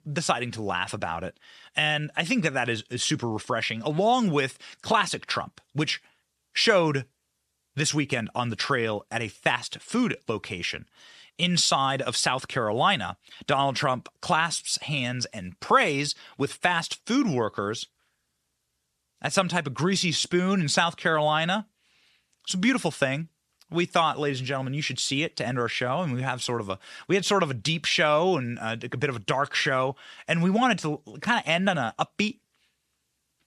deciding to laugh about it. And I think that that is, is super refreshing, along with classic Trump, which showed. This weekend on the trail at a fast food location, inside of South Carolina, Donald Trump clasps hands and prays with fast food workers. At some type of greasy spoon in South Carolina, it's a beautiful thing. We thought, ladies and gentlemen, you should see it to end our show. And we have sort of a we had sort of a deep show and a, a bit of a dark show, and we wanted to kind of end on a upbeat.